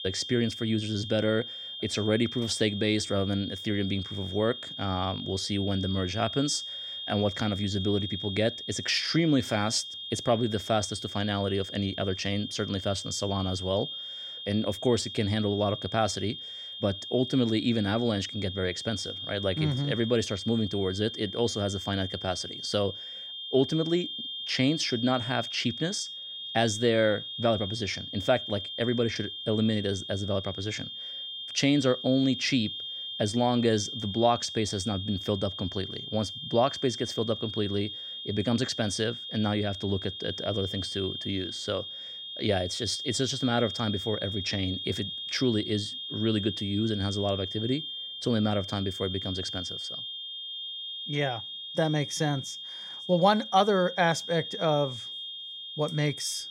experience for users is better. It's already proof of stake based rather than Ethereum being proof of work. Um, we'll see when the merge happens and what kind of usability people get it's extremely fast it's probably the fastest to finality of any other chain certainly faster than solana as well and of course it can handle a lot of capacity but ultimately even avalanche can get very expensive right like mm-hmm. if everybody starts moving towards it it also has a finite capacity so ultimately chains should not have cheapness as their value proposition in fact like everybody should eliminate it as, as a value proposition chains are only cheap as long as the block space has not been filled up completely. Once block space gets filled up completely, it becomes expensive. And now you have to look at, at other things to, to use. So yeah, it's just it's just a matter of time before every chain. If it truly is really good to use and has a lot of activity, it's only a matter of time before it becomes expensive. So yeah, that makes sense. Well, one other aspect of what makes